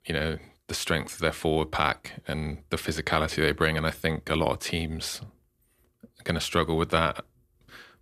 you know, the strength of their forward pack and the physicality they bring. And I think a lot of teams are going to struggle with that.